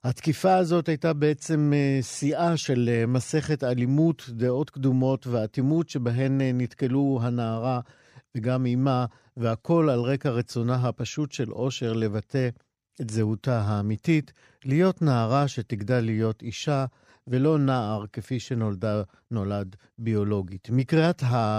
התקיפה הזאת הייתה בעצם שיאה של מסכת אלימות, דעות קדומות ואטימות שבהן נתקלו הנערה וגם אימה, והכול על רקע רצונה הפשוט של אושר לבטא את זהותה האמיתית, להיות נערה שתגדל להיות אישה ולא נער כפי שנולדה נולד ביולוגית. מקריאת